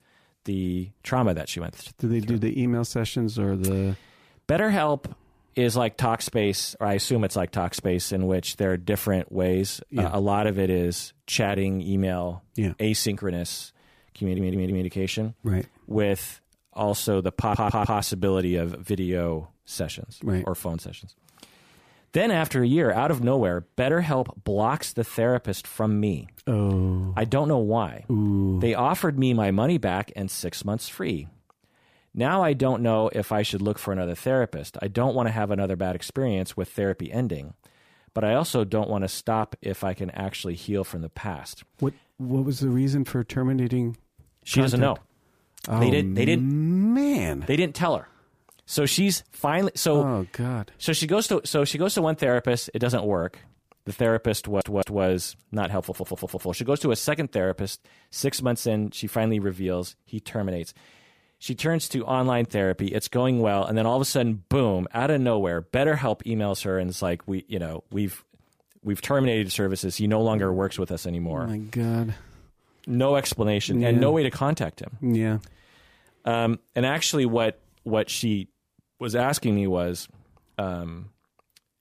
the trauma that she went through. Do they through. do the email sessions or the. BetterHelp is like TalkSpace, or I assume it's like talk space in which there are different ways. Yeah. Uh, a lot of it is chatting, email, yeah. asynchronous communication, right. with also the possibility of video sessions right. or phone sessions. Then after a year, out of nowhere, BetterHelp blocks the therapist from me. Oh, I don't know why. Ooh. They offered me my money back and six months free. Now I don't know if I should look for another therapist. I don't want to have another bad experience with therapy ending, but I also don't want to stop if I can actually heal from the past. What What was the reason for terminating? She content? doesn't know. Oh, they didn't. They did, Man, they didn't tell her. So she's finally. So, oh God! So she goes to. So she goes to one therapist. It doesn't work. The therapist was not helpful. She goes to a second therapist. Six months in, she finally reveals he terminates. She turns to online therapy. It's going well, and then all of a sudden, boom! Out of nowhere, BetterHelp emails her and it's like we, you know, we've we've terminated services. He no longer works with us anymore. My God! No explanation yeah. and no way to contact him. Yeah. Um, and actually, what what she. Was asking me, was um,